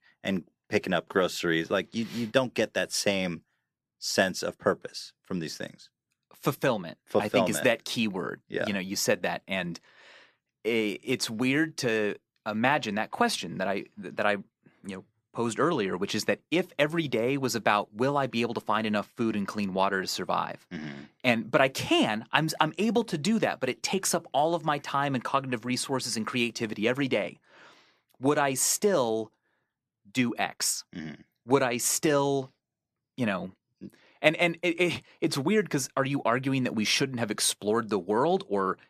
and picking up groceries. Like you, you don't get that same sense of purpose from these things. Fulfillment, Fulfillment, I think, is that keyword. Yeah, you know, you said that, and it's weird to imagine that question that I that I you know posed earlier, which is that if every day was about will I be able to find enough food and clean water to survive, mm-hmm. and but I can, I'm I'm able to do that, but it takes up all of my time and cognitive resources and creativity every day. Would I still do X? Mm-hmm. Would I still, you know? And and it, it, it's weird because are you arguing that we shouldn't have explored the world or